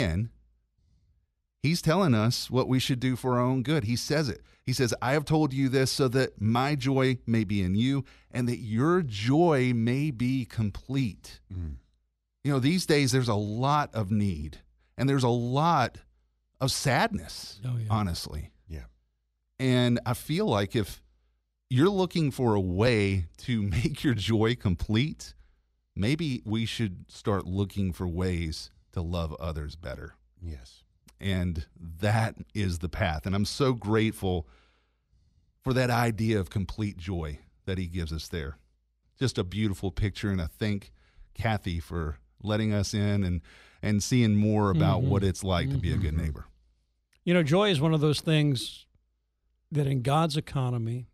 He's telling us what we should do for our own good. He says it. He says, I have told you this so that my joy may be in you and that your joy may be complete. Mm-hmm. You know, these days there's a lot of need and there's a lot of sadness, oh, yeah. honestly. And I feel like if you're looking for a way to make your joy complete, maybe we should start looking for ways to love others better. Yes. And that is the path. And I'm so grateful for that idea of complete joy that he gives us there. Just a beautiful picture. And I thank Kathy for letting us in and, and seeing more about mm-hmm. what it's like mm-hmm. to be a good neighbor. You know, joy is one of those things that in God's economy,